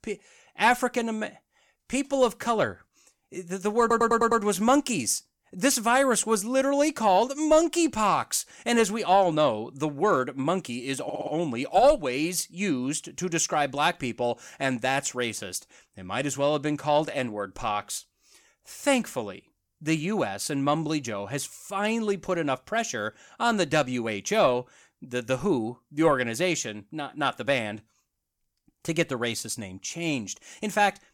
pe- African Amer- people of color. The word was monkeys. This virus was literally called monkeypox, And as we all know, the word monkey is only always used to describe black people, and that's racist. It might as well have been called N-word pox. Thankfully, the US and Mumbly Joe has finally put enough pressure on the WHO, the the Who, the organization, not not the band, to get the racist name changed. In fact,